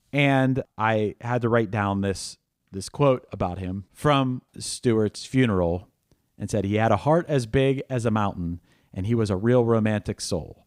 and i had to write down this this quote about him from stuart's funeral and said he had a heart as big as a mountain and he was a real romantic soul